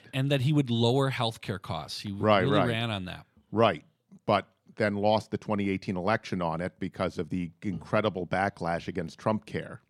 and that he would lower health care costs he right, really right. ran on that right but then lost the 2018 election on it because of the incredible backlash against trump care